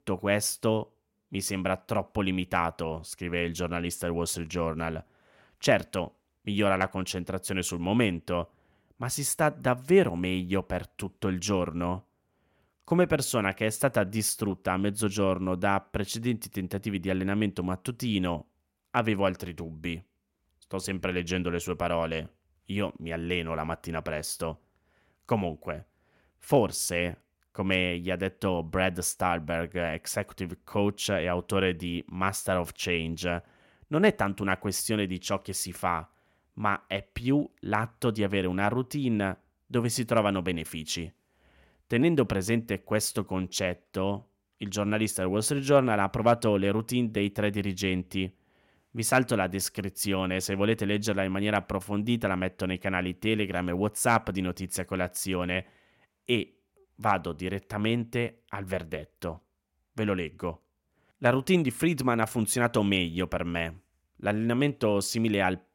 questo mi sembra troppo limitato, scrive il giornalista del Wall Street Journal. Certo, migliora la concentrazione sul momento, ma si sta davvero meglio per tutto il giorno? Come persona che è stata distrutta a mezzogiorno da precedenti tentativi di allenamento mattutino, avevo altri dubbi. Sto sempre leggendo le sue parole. Io mi alleno la mattina presto. Comunque, forse come gli ha detto Brad Starberg, executive coach e autore di Master of Change, non è tanto una questione di ciò che si fa, ma è più l'atto di avere una routine dove si trovano benefici. Tenendo presente questo concetto, il giornalista del Wall Street Journal ha provato le routine dei tre dirigenti. Vi salto la descrizione, se volete leggerla in maniera approfondita la metto nei canali Telegram e Whatsapp di notizia colazione e Vado direttamente al verdetto. Ve lo leggo. La routine di Friedman ha funzionato meglio per me. L'allenamento simile al